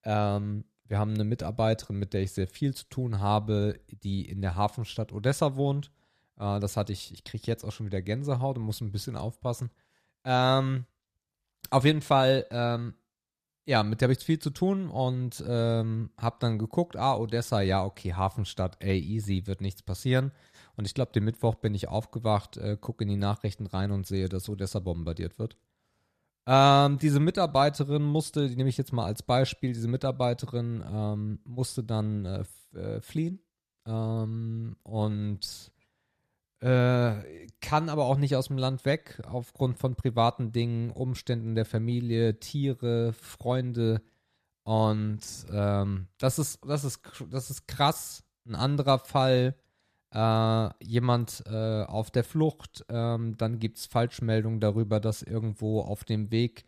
ähm, wir haben eine Mitarbeiterin, mit der ich sehr viel zu tun habe, die in der Hafenstadt Odessa wohnt. Äh, das hatte ich, ich kriege jetzt auch schon wieder Gänsehaut und muss ein bisschen aufpassen. Ähm, auf jeden Fall, ähm, ja, mit der habe ich viel zu tun und ähm, habe dann geguckt: Ah, Odessa, ja, okay, Hafenstadt, ey, easy, wird nichts passieren. Und ich glaube, den Mittwoch bin ich aufgewacht, äh, gucke in die Nachrichten rein und sehe, dass Odessa bombardiert wird. Ähm, diese Mitarbeiterin musste, die nehme ich jetzt mal als Beispiel, diese Mitarbeiterin ähm, musste dann äh, fliehen ähm, und äh, kann aber auch nicht aus dem Land weg aufgrund von privaten Dingen, Umständen der Familie, Tiere, Freunde. Und ähm, das, ist, das, ist, das ist krass, ein anderer Fall. Uh, jemand uh, auf der Flucht, uh, dann gibt es Falschmeldungen darüber, dass irgendwo auf dem Weg